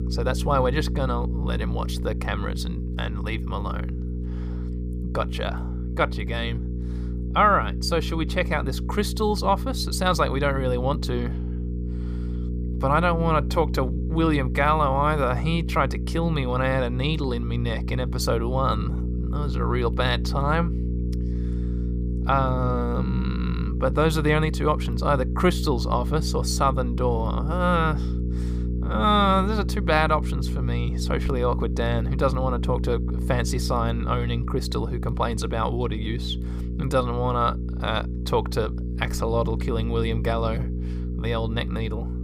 so that's why we're just gonna let him watch the cameras and, and leave him alone gotcha gotcha game. All right. So, should we check out this Crystal's office? It sounds like we don't really want to. But I don't want to talk to William Gallo either. He tried to kill me when I had a needle in my neck in episode one. That was a real bad time. Um, but those are the only two options: either Crystal's office or Southern Door. Ah. Uh, uh, those are two bad options for me. Socially awkward Dan, who doesn't want to talk to fancy sign owning Crystal who complains about water use, and doesn't want to uh, talk to Axolotl killing William Gallo, the old neck needle.